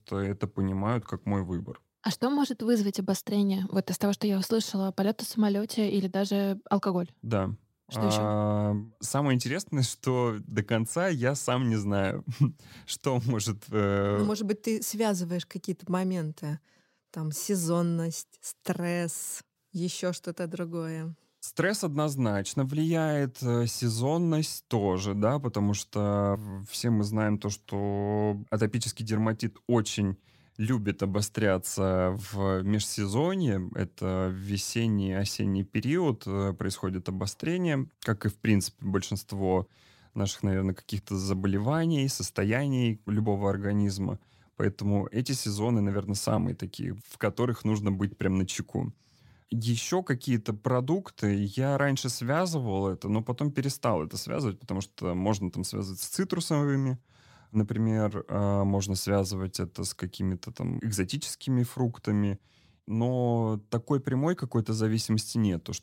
это понимают как мой выбор. А что может вызвать обострение? Вот из того, что я услышала, полет в самолете или даже алкоголь? Да. Что А-а- еще? Самое интересное, что до конца я сам не знаю, что может. Ну, может быть, ты связываешь какие-то моменты, там сезонность, стресс, еще что-то другое. Стресс однозначно влияет, сезонность тоже, да, потому что все мы знаем то, что атопический дерматит очень любит обостряться в межсезоне. Это весенний-осенний период происходит обострение, как и, в принципе, большинство наших, наверное, каких-то заболеваний, состояний любого организма. Поэтому эти сезоны, наверное, самые такие, в которых нужно быть прям на чеку. Еще какие-то продукты, я раньше связывал это, но потом перестал это связывать, потому что можно там связывать с цитрусовыми например, можно связывать это с какими-то там экзотическими фруктами, но такой прямой какой-то зависимости нет, то,